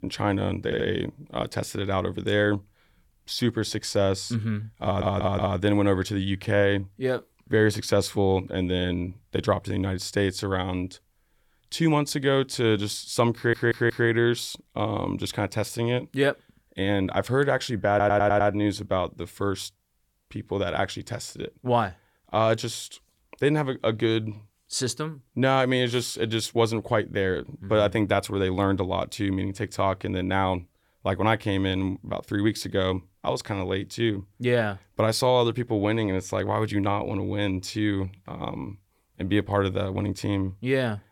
in China and they uh, tested it out over there. Super success. Mm-hmm. Uh, then went over to the UK. Yeah. Very successful. And then they dropped to the United States around... Two months ago, to just some creators, um, just kind of testing it. Yep. And I've heard actually bad news about the first people that actually tested it. Why? Uh, Just they didn't have a, a good system. No, I mean, it just, it just wasn't quite there. Mm-hmm. But I think that's where they learned a lot too, meaning TikTok. And then now, like when I came in about three weeks ago, I was kind of late too. Yeah. But I saw other people winning, and it's like, why would you not want to win too um, and be a part of the winning team? Yeah.